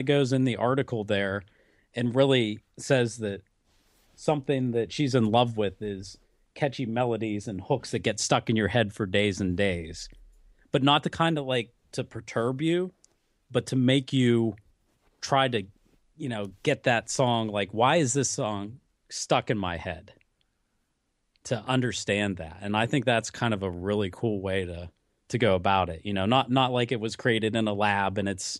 of goes in the article there and really says that something that she's in love with is catchy melodies and hooks that get stuck in your head for days and days but not to kind of like to perturb you but to make you try to you know get that song like why is this song stuck in my head to understand that and i think that's kind of a really cool way to to go about it you know not not like it was created in a lab and it's